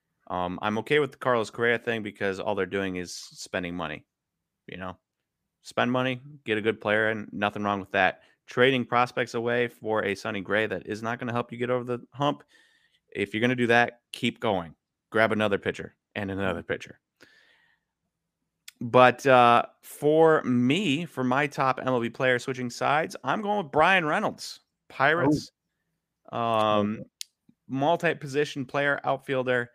Um, I'm okay with the Carlos Correa thing because all they're doing is spending money. You know, spend money, get a good player, and nothing wrong with that. Trading prospects away for a Sunny Gray that is not going to help you get over the hump. If you're going to do that, keep going. Grab another pitcher and another pitcher. But uh, for me, for my top MLB player switching sides, I'm going with Brian Reynolds, Pirates, oh. um, multi position player, outfielder.